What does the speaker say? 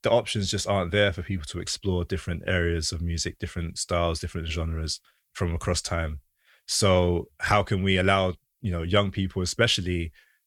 the options just aren't there for people to explore different areas of music different styles different genres from across time so how can we allow you know young people especially